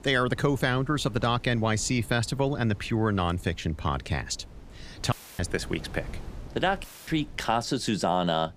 They are the co founders of the Doc NYC Festival and the Pure Nonfiction Podcast. Tom has this week's pick. The documentary Casa Susana